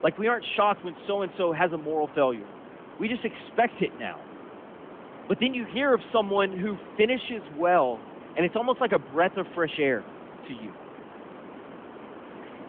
like we aren't shocked when so and so has a moral failure we just expect it now but then you hear of someone who finishes well and it's almost like a breath of fresh air to you